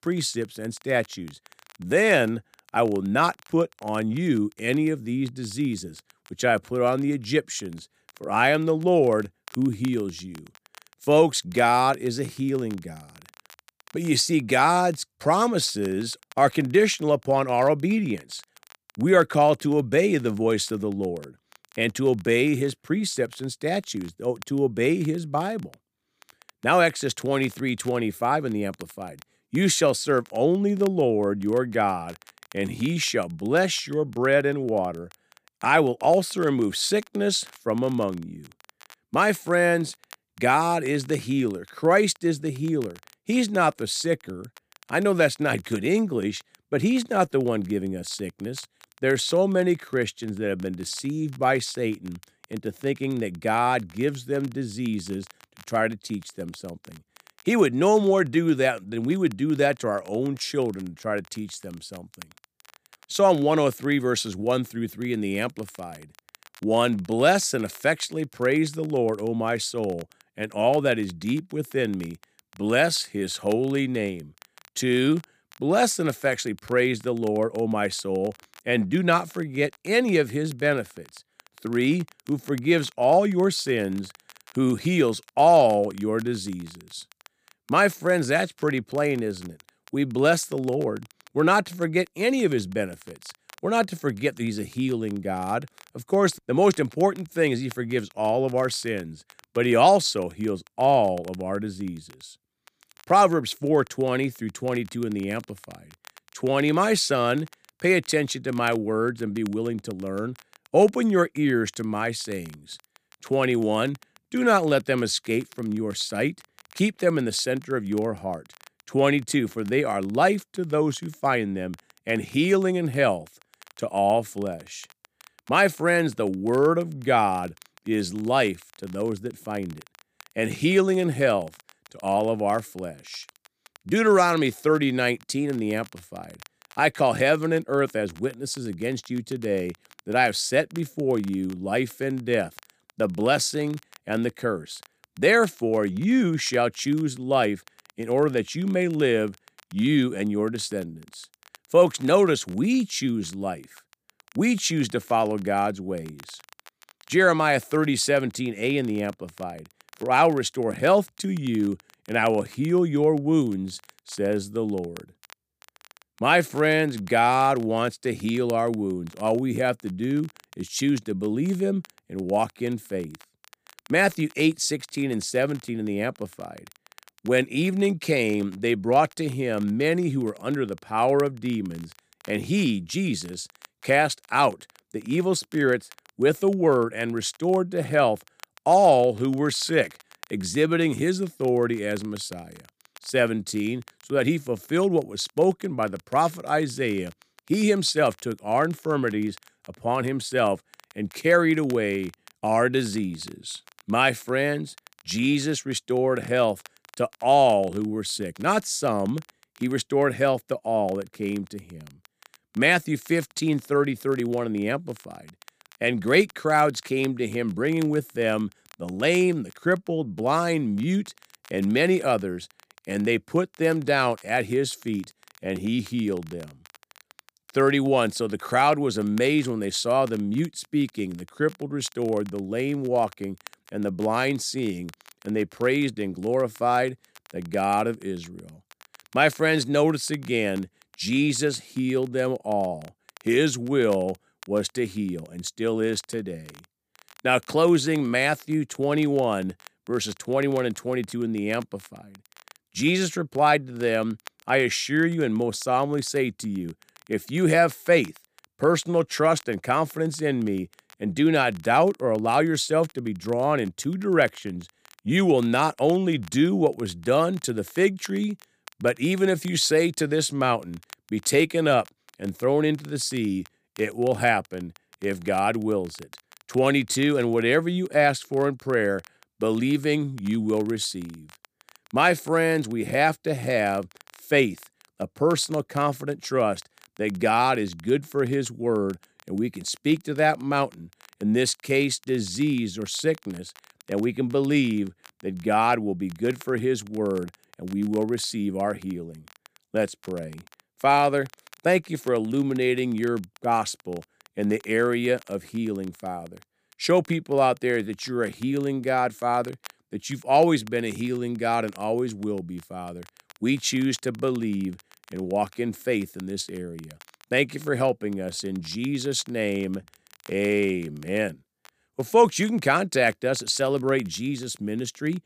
precepts and statutes then i will not put on you any of these diseases which i put on the egyptians for i am the lord who heals you folks god is a healing god but you see god's promises are conditional upon our obedience we are called to obey the voice of the lord and to obey his precepts and statutes to obey his bible now exodus 23:25 in the amplified you shall serve only the lord your god and he shall bless your bread and water i will also remove sickness from among you my friends god is the healer christ is the healer he's not the sicker i know that's not good english but he's not the one giving us sickness there are so many Christians that have been deceived by Satan into thinking that God gives them diseases to try to teach them something. He would no more do that than we would do that to our own children to try to teach them something. Psalm 103, verses 1 through 3 in the Amplified. 1. Bless and affectionately praise the Lord, O my soul, and all that is deep within me. Bless his holy name. 2. Bless and affectionately praise the Lord, O oh my soul, and do not forget any of his benefits. Three, who forgives all your sins, who heals all your diseases. My friends, that's pretty plain, isn't it? We bless the Lord. We're not to forget any of his benefits. We're not to forget that he's a healing God. Of course, the most important thing is he forgives all of our sins, but he also heals all of our diseases proverbs 420 through 22 in the amplified 20 my son pay attention to my words and be willing to learn open your ears to my sayings 21 do not let them escape from your sight keep them in the center of your heart 22 for they are life to those who find them and healing and health to all flesh. my friends the word of god is life to those that find it and healing and health. To all of our flesh. Deuteronomy 30:19 in the amplified. I call heaven and earth as witnesses against you today that I have set before you life and death the blessing and the curse. Therefore you shall choose life in order that you may live you and your descendants. Folks, notice we choose life. We choose to follow God's ways. Jeremiah 30:17A in the amplified. For I'll restore health to you, and I will heal your wounds, says the Lord. My friends, God wants to heal our wounds. all we have to do is choose to believe him and walk in faith. matthew eight sixteen and seventeen in the amplified. When evening came, they brought to him many who were under the power of demons, and he Jesus, cast out the evil spirits with the word and restored to health. All who were sick, exhibiting his authority as Messiah. 17. So that he fulfilled what was spoken by the prophet Isaiah, he himself took our infirmities upon himself and carried away our diseases. My friends, Jesus restored health to all who were sick, not some. He restored health to all that came to him. Matthew 15, 30, 31 in the Amplified. And great crowds came to him, bringing with them the lame, the crippled, blind, mute, and many others. And they put them down at his feet, and he healed them. 31. So the crowd was amazed when they saw the mute speaking, the crippled restored, the lame walking, and the blind seeing. And they praised and glorified the God of Israel. My friends, notice again Jesus healed them all, his will. Was to heal and still is today. Now, closing Matthew 21, verses 21 and 22 in the Amplified Jesus replied to them, I assure you and most solemnly say to you, if you have faith, personal trust, and confidence in me, and do not doubt or allow yourself to be drawn in two directions, you will not only do what was done to the fig tree, but even if you say to this mountain, be taken up and thrown into the sea, it will happen if God wills it. 22, and whatever you ask for in prayer, believing you will receive. My friends, we have to have faith, a personal confident trust that God is good for his word, and we can speak to that mountain, in this case, disease or sickness, and we can believe that God will be good for his word, and we will receive our healing. Let's pray. Father, Thank you for illuminating your gospel in the area of healing, Father. Show people out there that you're a healing God, Father, that you've always been a healing God and always will be, Father. We choose to believe and walk in faith in this area. Thank you for helping us. In Jesus' name, amen. Well, folks, you can contact us at celebratejesusministry